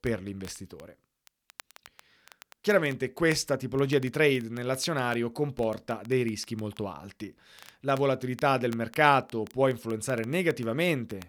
per l'investitore. Chiaramente questa tipologia di trade nell'azionario comporta dei rischi molto alti. La volatilità del mercato può influenzare negativamente